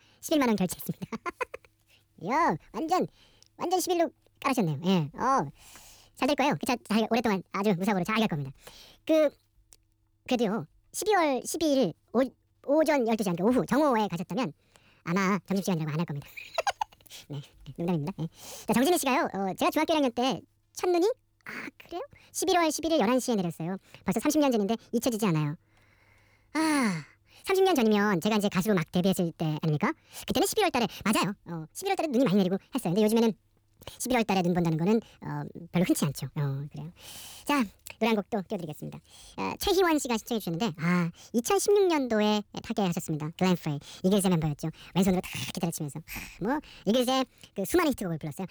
11만원 결제했습니다 야, 완전, 완전 11로 깔아셨네요. 예. 어, 잘될 거예요. 그차 잘, 오랫동안 아주 무사고로 잘갈 겁니다. 그, 그래도요, 12월 12일, 오, 오전 12시, 아니, 그러니까 오후, 정오에 가셨다면, 아마 점심시간이라고 안할 겁니다. 네. 농담입니다. 네. 자 정진희 씨가요, 어, 제가 중학교 1학년 때 첫눈이, 아, 그래요? 11월 11일 11시에 내렸어요. 벌써 30년 전인데 잊혀지지 않아요. 아, 30년 전이면 제가 이제 가수로 막 데뷔했을 때 아닙니까? 그때는 11월 달에, 맞아요. 어 11월 달에도 눈이 많이 내리고 했어요. 근데 요즘에는 11월 달에 눈 본다는 거는 어 별로 흔치 않죠. 어 그래요. 자, 노래 한곡또띄워 드리겠습니다. 어 최희원 씨가 신청해 주셨는데 아 2016년도에 타게 하셨습니다. g l 글 f r e 이 이글즈 멤버였죠. 왼손으로 탁 기다려 치면서 하, 뭐 이글즈 그 수많은 히트곡을 불렀어요.